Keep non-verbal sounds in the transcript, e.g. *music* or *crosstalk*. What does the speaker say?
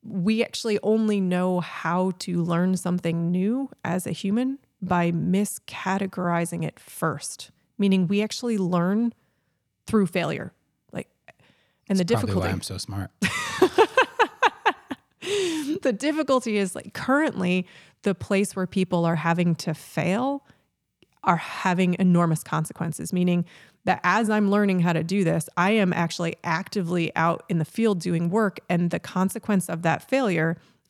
we actually only know how to learn something new as a human by miscategorizing it first meaning we actually learn through failure like and it's the probably difficulty why i'm so smart *laughs* the difficulty is like currently the place where people are having to fail are having enormous consequences meaning that as i'm learning how to do this i am actually actively out in the field doing work and the consequence of that failure